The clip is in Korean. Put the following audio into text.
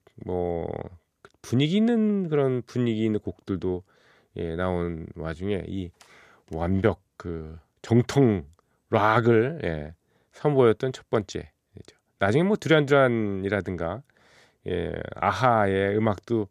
분위기 있는 그런 분위기 있는 곡들도, 예, 나온 와중에, 이 완벽 그 정통 락을, 예, 선보였던 첫 번째. 나중에 뭐두련두란이라든가 예, 아하의 음악도